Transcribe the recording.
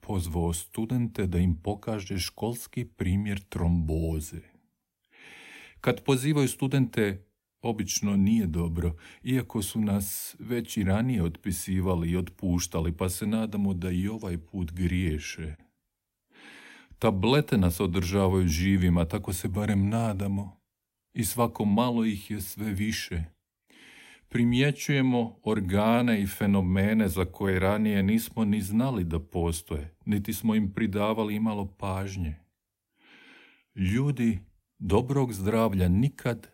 pozvao studente da im pokaže školski primjer tromboze. Kad pozivaju studente, obično nije dobro, iako su nas već i ranije otpisivali i otpuštali, pa se nadamo da i ovaj put griješe. Tablete nas održavaju živima, tako se barem nadamo. I svako malo ih je sve više primjećujemo organe i fenomene za koje ranije nismo ni znali da postoje niti smo im pridavali imalo pažnje ljudi dobrog zdravlja nikad